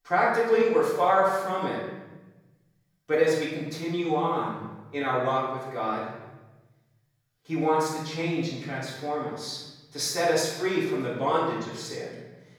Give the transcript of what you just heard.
Practically, we're far from it. But as we continue on in our walk with God, He wants to change and transform us, to set us free from the bondage of sin.